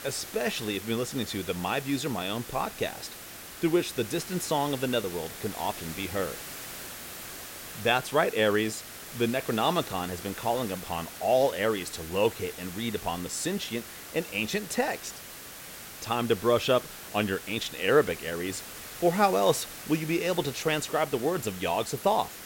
especially if you've been listening to the my views are my own podcast through which the distant song of the netherworld can often be heard that's right ares the necronomicon has been calling upon all ares to locate and read upon the sentient and ancient text time to brush up on your ancient arabic ares for how else will you be able to transcribe the words of Yogg-Sothoth?